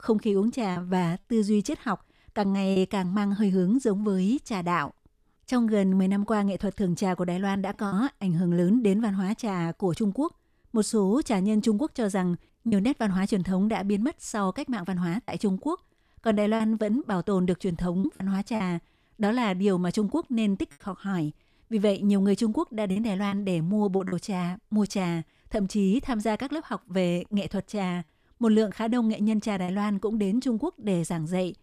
không khí uống trà và tư duy triết học càng ngày càng mang hơi hướng giống với trà đạo. Trong gần 10 năm qua, nghệ thuật thường trà của Đài Loan đã có ảnh hưởng lớn đến văn hóa trà của Trung Quốc. Một số trà nhân Trung Quốc cho rằng nhiều nét văn hóa truyền thống đã biến mất sau cách mạng văn hóa tại Trung Quốc. Còn Đài Loan vẫn bảo tồn được truyền thống văn hóa trà. Đó là điều mà Trung Quốc nên tích cực học hỏi. Vì vậy, nhiều người Trung Quốc đã đến Đài Loan để mua bộ đồ trà, mua trà, thậm chí tham gia các lớp học về nghệ thuật trà. Một lượng khá đông nghệ nhân trà Đài Loan cũng đến Trung Quốc để giảng dạy